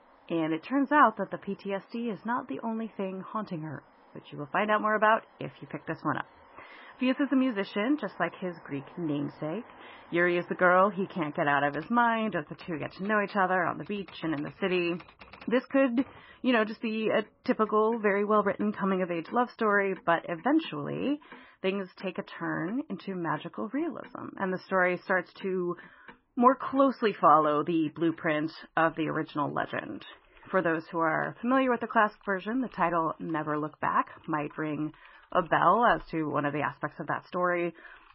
And it turns out that the PTSD is not the only thing haunting her, which you will find out more about if you pick this one up. Phoeus is a musician, just like his Greek namesake. Yuri is the girl he can't get out of his mind as the two get to know each other on the beach and in the city. This could, you know, just be a typical, very well written coming of age love story, but eventually things take a turn into magical realism and the story starts to more closely follow the blueprint of the original legend. For those who are familiar with the classic version, the title, Never Look Back, might ring a bell as to one of the aspects of that story.